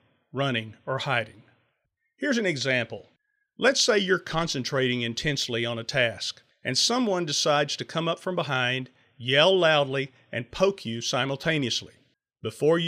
running, or hiding. Here's an example. Let's say you're concentrating intensely on a task, and someone decides to come up from behind, yell loudly, and poke you simultaneously. Before